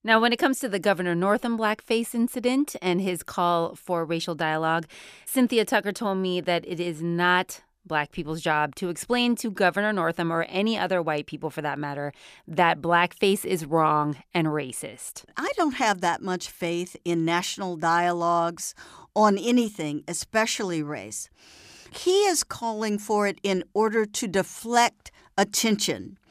Now, when it comes to the Governor Northam blackface incident and his call for racial dialogue, Cynthia Tucker told me that it is not black people's job to explain to Governor Northam or any other white people for that matter that blackface is wrong and racist. I don't have that much faith in national dialogues on anything, especially race. He is calling for it in order to deflect attention.